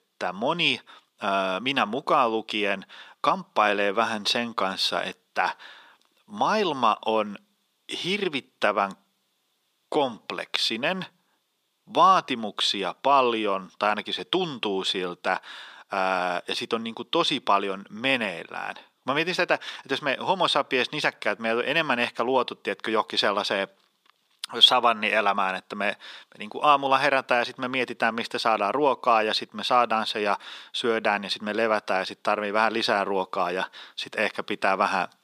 moni äh, minä mukaan lukien kamppailee vähän sen kanssa, että maailma on hirvittävän kompleksinen – vaatimuksia paljon, tai ainakin se tuntuu siltä, ja sitten on niin kuin tosi paljon meneillään. Mä mietin sitä, että jos me homo sapies nisäkkäät, me ei ole enemmän ehkä luotu, että johonkin sellaiseen savanni elämään, että me, me niin kuin aamulla herätään ja sitten me mietitään, mistä saadaan ruokaa, ja sitten me saadaan se ja syödään, ja sitten me levätään ja sitten tarvitaan vähän lisää ruokaa, ja sitten ehkä pitää vähän